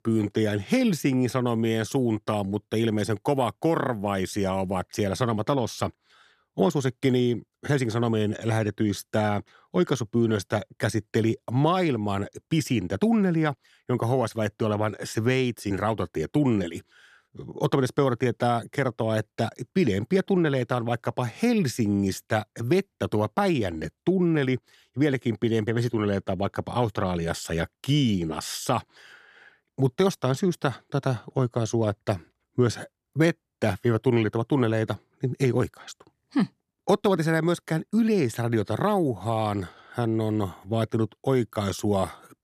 Helsingin Sanomien suuntaan, mutta ilmeisen kova korvaisia ovat siellä Sanomatalossa. Oma suosikkini niin Helsingin Sanomien lähetetyistä oikaisupyynnöistä käsitteli maailman pisintä tunnelia, jonka HS väitti olevan Sveitsin rautatietunneli. Ottaminen tietää kertoa, että pidempiä tunneleita on vaikkapa Helsingistä vettä tuo päijänne tunneli. Ja vieläkin pidempiä vesitunneleita on vaikkapa Australiassa ja Kiinassa. Mutta jostain syystä tätä oikaisua, että myös vettä viiva tunneleita ovat tunneleita, niin ei oikaistu. Hmm. Otto Vatisenä ei myöskään yleisradiota rauhaan. Hän on vaatinut oikaisua